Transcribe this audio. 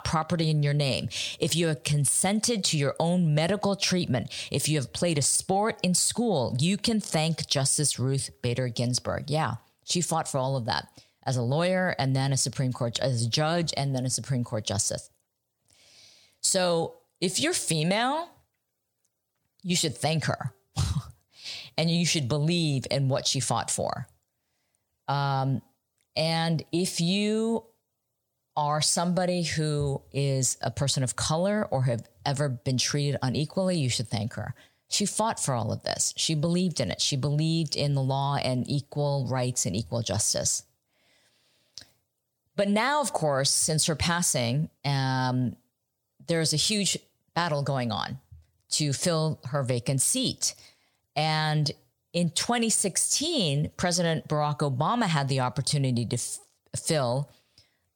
property in your name, if you have consented to your own medical treatment, if you have played a sport in school, you can thank Justice Ruth Bader Ginsburg. Yeah she fought for all of that as a lawyer and then a supreme court as a judge and then a supreme court justice so if you're female you should thank her and you should believe in what she fought for um, and if you are somebody who is a person of color or have ever been treated unequally you should thank her she fought for all of this she believed in it she believed in the law and equal rights and equal justice but now of course since her passing um, there's a huge battle going on to fill her vacant seat and in 2016 president barack obama had the opportunity to f- fill